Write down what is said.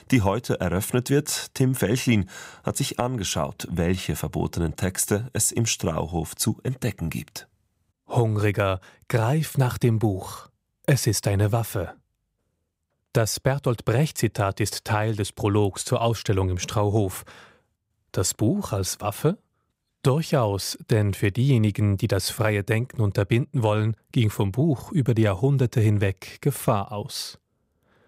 die heute eröffnet wird. Tim Felchlin hat sich angeschaut, welche verbotenen Texte es im Strauhof zu entdecken gibt. Hungriger, greif nach dem Buch. Es ist eine Waffe. Das Bertolt Brecht-Zitat ist Teil des Prologs zur Ausstellung im Strauhof. Das Buch als Waffe? Durchaus, denn für diejenigen, die das freie Denken unterbinden wollen, ging vom Buch über die Jahrhunderte hinweg Gefahr aus.